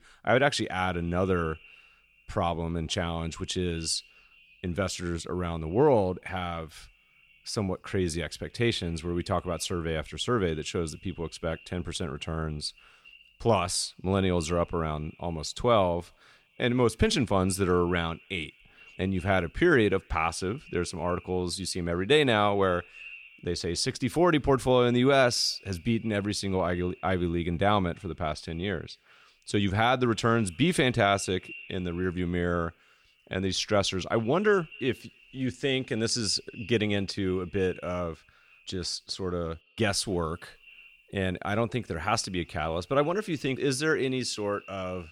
i would actually add another problem and challenge which is investors around the world have somewhat crazy expectations where we talk about survey after survey that shows that people expect 10% returns plus millennials are up around almost 12 and most pension funds that are around 8 and you've had a period of passive there's some articles you see them every day now where they say 60-40 portfolio in the us has beaten every single ivy league endowment for the past 10 years so you've had the returns be fantastic in the rearview mirror and these stressors i wonder if you think and this is getting into a bit of just sort of guesswork and i don't think there has to be a catalyst but i wonder if you think is there any sort of